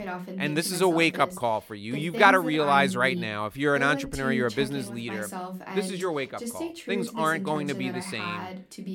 And this is a wake up call for you. You've got to realize right now, if you're an entrepreneur, you're a business leader, this is your wake up call. Things aren't going to be the same.